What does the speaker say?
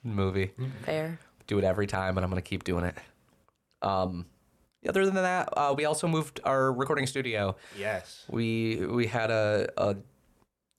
movie. Fair. Do it every time, and I'm gonna keep doing it. Um, other than that, uh, we also moved our recording studio. Yes. We we had a a,